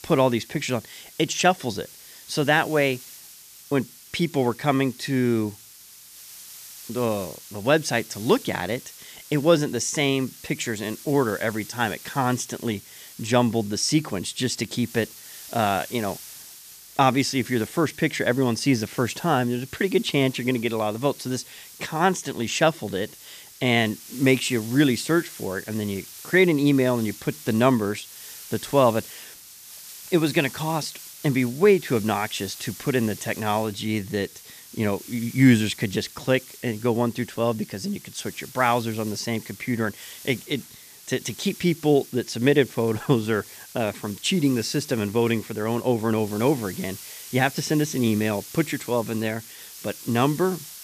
put all these pictures on it shuffles it, so that way, when people were coming to the the website to look at it, it wasn't the same pictures in order every time. It constantly jumbled the sequence just to keep it, uh, you know obviously if you're the first picture everyone sees the first time there's a pretty good chance you're going to get a lot of the votes so this constantly shuffled it and makes you really search for it and then you create an email and you put the numbers the 12 and it was going to cost and be way too obnoxious to put in the technology that you know users could just click and go 1 through 12 because then you could switch your browsers on the same computer and it, it to, to keep people that submitted photos or uh, from cheating the system and voting for their own over and over and over again, you have to send us an email, put your 12 in there. But number